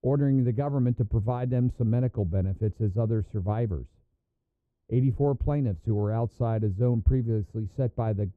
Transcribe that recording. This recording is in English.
ordering the government to provide them some medical benefits as other survivors. 84 plaintiffs who were outside a zone previously set by the